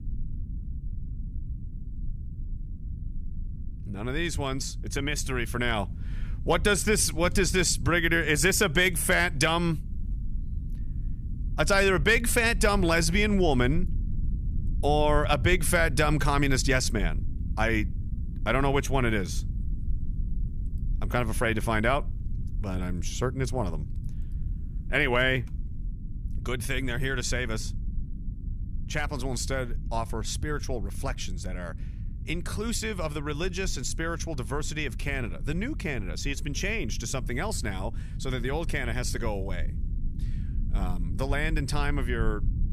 None of these ones. It's a mystery for now. What does this what does this brigadier is this a big fat dumb? It's either a big fat dumb lesbian woman or a big fat dumb communist yes man. I I don't know which one it is. I'm kind of afraid to find out, but I'm certain it's one of them. Anyway, good thing they're here to save us. Chaplains will instead offer spiritual reflections that are inclusive of the religious and spiritual diversity of Canada. The new Canada. See, it's been changed to something else now so that the old Canada has to go away. Um, the land and time of your